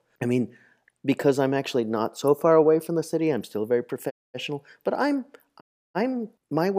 i mean because I'm actually not so far away from the city, I'm still very professional. But I'm I'm my